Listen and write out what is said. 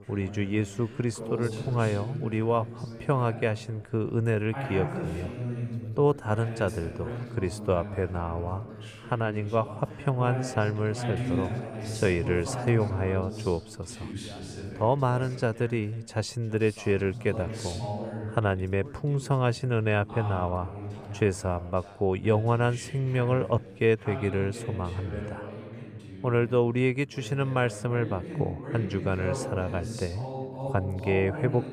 우리 주 예수 그리스도를 통하여 우리와 화평하게 하신 그 은혜를 기억하며 또 다른 자들도 그리스도 앞에 나와 하나님과 화평한 삶을 살도록 저희를 사용하여 주옵소서. 더 많은 자들이 자신들의 죄를 깨닫고 하나님의 풍성하신 은혜 앞에 나와 죄사함 받고 영원한 생명을 얻게 되기를 소망합니다. 오늘도 우리에게 주시는 말씀을 받고 한 주간을 살아갈 때 관계의